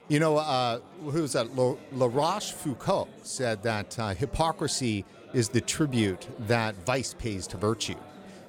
you know uh, who's that Roche Foucault said that uh, hypocrisy is the tribute that vice pays to virtue.